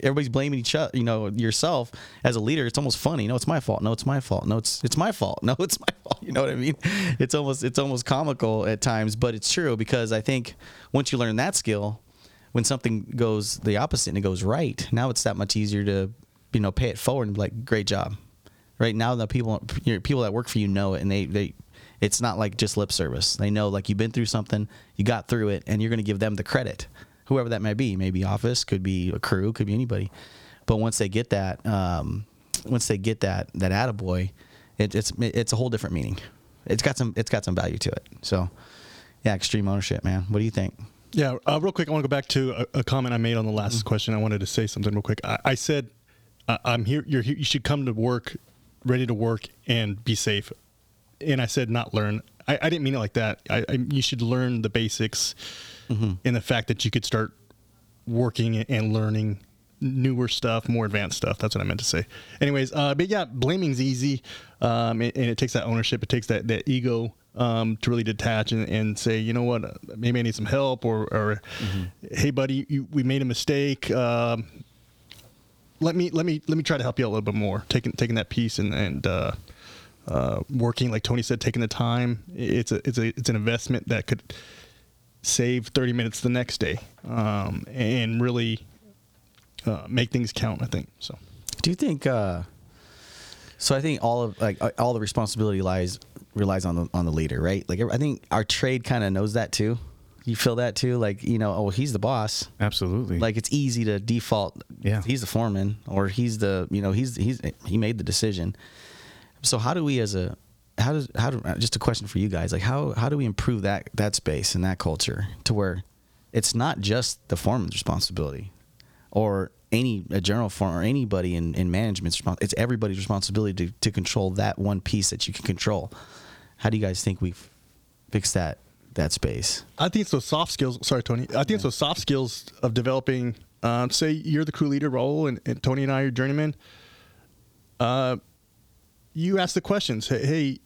everybody's blaming each other you know yourself as a leader it's almost funny you no know, it's my fault no it's my fault no it's it's my fault no it's my fault you know what I mean it's almost it's almost comical at times but it's true because I think once you learn that skill when something goes the opposite and it goes right now it's that much easier to you know pay it forward and be like great job. Right now, the people people that work for you know it, and they, they it's not like just lip service. They know like you've been through something, you got through it, and you're going to give them the credit, whoever that may be, maybe office, could be a crew, could be anybody. But once they get that, um, once they get that that attaboy, it's it's it's a whole different meaning. It's got some it's got some value to it. So yeah, extreme ownership, man. What do you think? Yeah, uh, real quick, I want to go back to a, a comment I made on the last mm-hmm. question. I wanted to say something real quick. I, I said, uh, I'm here. You're here. You should come to work ready to work and be safe and i said not learn i, I didn't mean it like that I, I you should learn the basics and mm-hmm. the fact that you could start working and learning newer stuff more advanced stuff that's what i meant to say anyways uh but yeah blaming's easy um, and, and it takes that ownership it takes that that ego um, to really detach and, and say you know what maybe i need some help or or mm-hmm. hey buddy you, we made a mistake um, let me let me let me try to help you out a little bit more taking taking that piece and, and uh, uh, working like Tony said taking the time it's a, it's a it's an investment that could save 30 minutes the next day um, and really uh, make things count I think so do you think uh, so I think all of like all the responsibility lies relies on the on the leader right like I think our trade kind of knows that too you feel that too like you know oh well, he's the boss absolutely like it's easy to default yeah, he's the foreman, or he's the you know he's he's he made the decision. So how do we as a how does how do just a question for you guys like how how do we improve that that space and that culture to where it's not just the foreman's responsibility or any a general foreman or anybody in in management's responsibility, it's everybody's responsibility to to control that one piece that you can control. How do you guys think we fixed that that space? I think it's those soft skills. Sorry, Tony. I think yeah. it's those soft skills of developing. Um, say you're the crew leader, role and, and Tony and I are journeymen. Uh, you ask the questions. Hey, hey,